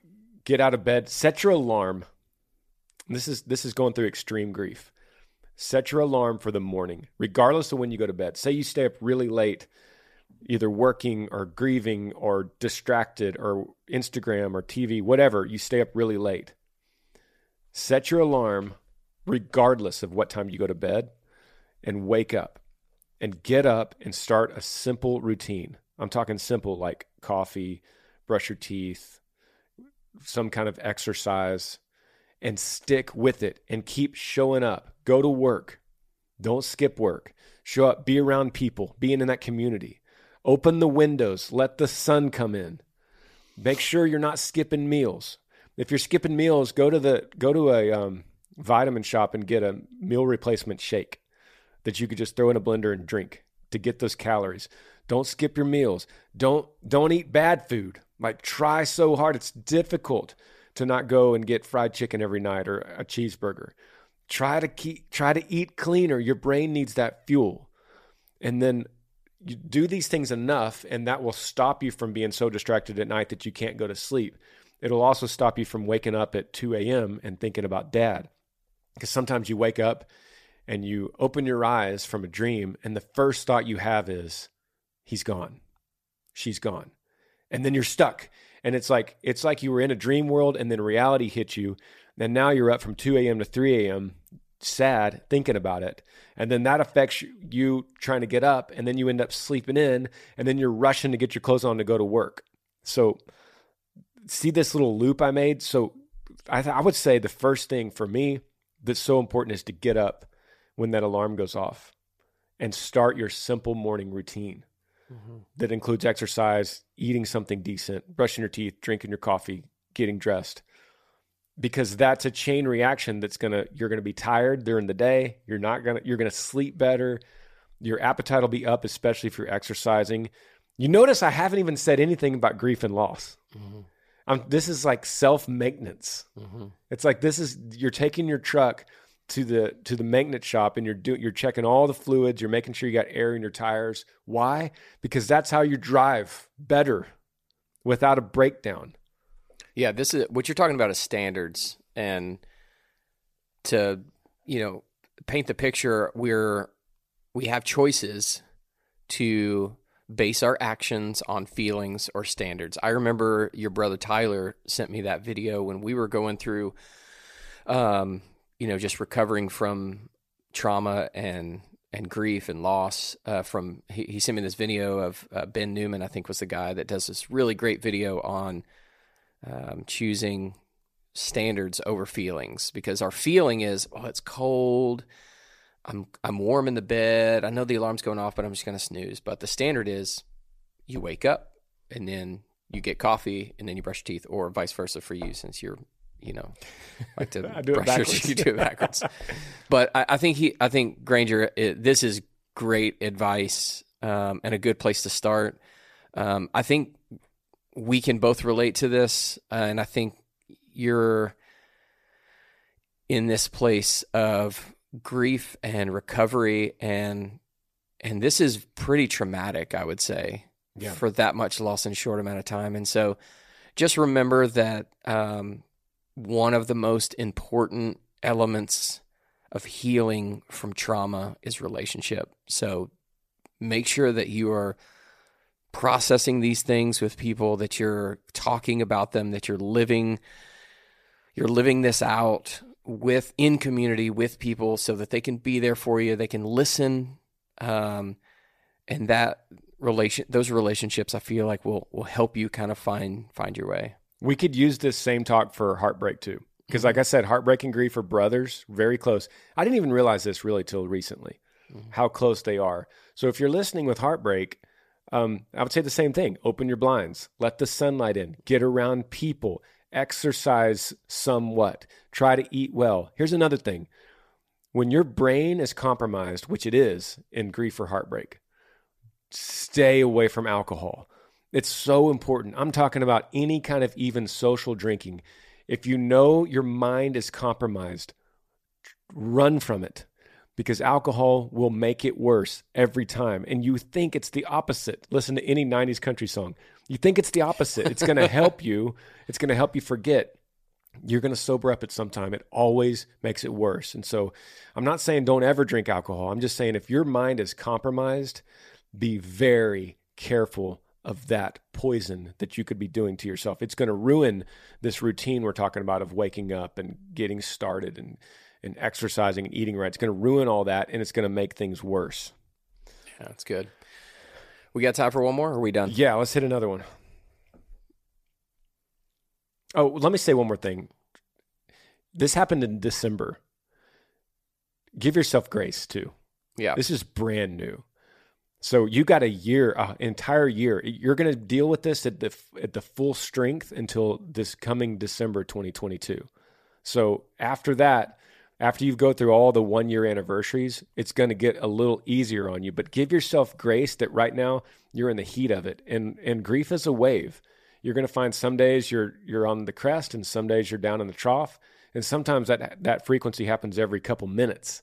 get out of bed, set your alarm. This is this is going through extreme grief. Set your alarm for the morning, regardless of when you go to bed. Say you stay up really late, either working or grieving or distracted or Instagram or TV, whatever. You stay up really late. Set your alarm regardless of what time you go to bed and wake up and get up and start a simple routine. I'm talking simple, like coffee, brush your teeth, some kind of exercise, and stick with it and keep showing up. Go to work. Don't skip work. Show up, be around people, being in that community. Open the windows, let the sun come in. Make sure you're not skipping meals. If you're skipping meals, go to the go to a um, vitamin shop and get a meal replacement shake that you could just throw in a blender and drink to get those calories. Don't skip your meals. Don't don't eat bad food. Like try so hard; it's difficult to not go and get fried chicken every night or a cheeseburger. Try to keep try to eat cleaner. Your brain needs that fuel. And then you do these things enough, and that will stop you from being so distracted at night that you can't go to sleep. It'll also stop you from waking up at 2 a.m. and thinking about dad, because sometimes you wake up and you open your eyes from a dream, and the first thought you have is, "He's gone, she's gone," and then you're stuck, and it's like it's like you were in a dream world, and then reality hits you, and now you're up from 2 a.m. to 3 a.m. sad, thinking about it, and then that affects you trying to get up, and then you end up sleeping in, and then you're rushing to get your clothes on to go to work, so. See this little loop I made? So, I, th- I would say the first thing for me that's so important is to get up when that alarm goes off and start your simple morning routine mm-hmm. that includes exercise, eating something decent, brushing your teeth, drinking your coffee, getting dressed, because that's a chain reaction that's going to, you're going to be tired during the day. You're not going to, you're going to sleep better. Your appetite will be up, especially if you're exercising. You notice I haven't even said anything about grief and loss. Mm-hmm. I'm, this is like self maintenance. Mm-hmm. It's like this is you're taking your truck to the to the magnet shop, and you're doing you're checking all the fluids. You're making sure you got air in your tires. Why? Because that's how you drive better without a breakdown. Yeah, this is what you're talking about. Is standards and to you know paint the picture. We're we have choices to. Base our actions on feelings or standards. I remember your brother Tyler sent me that video when we were going through um, you know, just recovering from trauma and and grief and loss uh, from he, he sent me this video of uh, Ben Newman, I think was the guy that does this really great video on um, choosing standards over feelings because our feeling is, oh, it's cold. I'm, I'm warm in the bed. I know the alarm's going off, but I'm just going to snooze. But the standard is you wake up and then you get coffee and then you brush your teeth, or vice versa for you since you're, you know, like to do brush your teeth backwards. You do it backwards. but I, I think he, I think Granger, it, this is great advice um, and a good place to start. Um, I think we can both relate to this. Uh, and I think you're in this place of, Grief and recovery, and and this is pretty traumatic, I would say, yeah. for that much loss in a short amount of time. And so, just remember that um, one of the most important elements of healing from trauma is relationship. So, make sure that you are processing these things with people that you're talking about them, that you're living, you're living this out. With in community with people, so that they can be there for you, they can listen, um, and that relation, those relationships, I feel like will will help you kind of find find your way. We could use this same talk for heartbreak too, because like I said, heartbreak and grief for brothers very close. I didn't even realize this really till recently, mm-hmm. how close they are. So if you're listening with heartbreak, um, I would say the same thing. Open your blinds, let the sunlight in, get around people. Exercise somewhat. Try to eat well. Here's another thing when your brain is compromised, which it is in grief or heartbreak, stay away from alcohol. It's so important. I'm talking about any kind of even social drinking. If you know your mind is compromised, run from it because alcohol will make it worse every time and you think it's the opposite listen to any 90s country song you think it's the opposite it's going to help you it's going to help you forget you're going to sober up at some time it always makes it worse and so i'm not saying don't ever drink alcohol i'm just saying if your mind is compromised be very careful of that poison that you could be doing to yourself it's going to ruin this routine we're talking about of waking up and getting started and and exercising and eating right, it's going to ruin all that, and it's going to make things worse. Yeah, that's good. We got time for one more. Or are we done? Yeah, let's hit another one. Oh, let me say one more thing. This happened in December. Give yourself grace too. Yeah, this is brand new, so you got a year, an uh, entire year. You are going to deal with this at the at the full strength until this coming December twenty twenty two. So after that. After you go through all the one-year anniversaries, it's going to get a little easier on you. But give yourself grace that right now you're in the heat of it, and and grief is a wave. You're going to find some days you're you're on the crest, and some days you're down in the trough, and sometimes that that frequency happens every couple minutes.